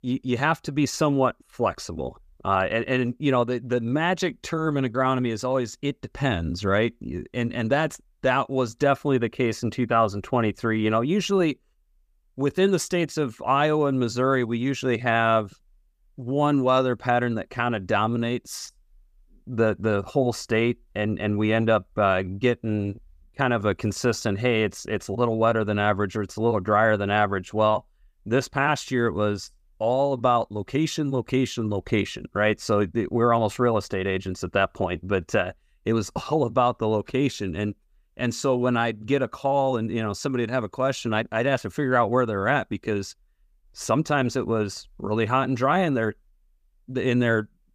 you have to be somewhat flexible. Uh and, and you know the, the magic term in agronomy is always it depends, right? And and that's that was definitely the case in 2023. You know, usually Within the states of Iowa and Missouri, we usually have one weather pattern that kind of dominates the the whole state, and, and we end up uh, getting kind of a consistent. Hey, it's it's a little wetter than average, or it's a little drier than average. Well, this past year, it was all about location, location, location. Right, so it, we're almost real estate agents at that point, but uh, it was all about the location and. And so when I'd get a call and you know somebody'd have a question, I'd, I'd ask to figure out where they're at because sometimes it was really hot and dry in their in their